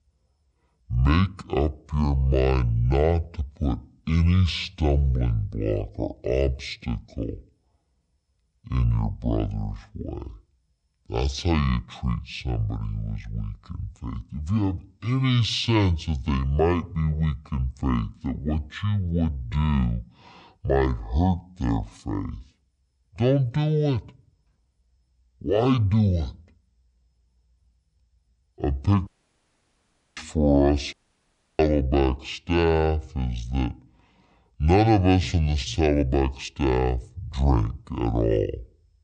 Make up your mind not to put any stumbling block or obstacle in your brother's way. That's how you treat somebody who is weak in faith. If you have any sense that they might be weak in faith, that what you would do might hurt their faith, don't do it. Why do it? A picture for us saddleback staff is that none of us on the saddleback staff drink at all,